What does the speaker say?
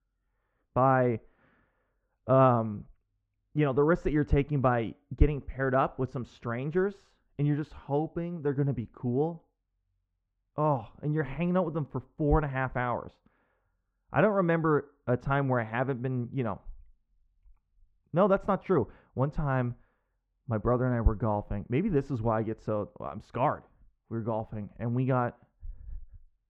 by um you know, the risk that you're taking by getting paired up with some strangers and you're just hoping they're gonna be cool. Oh, and you're hanging out with them for four and a half hours. I don't remember a time where I haven't been, you know. No, that's not true. One time my brother and I were golfing. Maybe this is why I get so, well, I'm scarred. We were golfing and we got,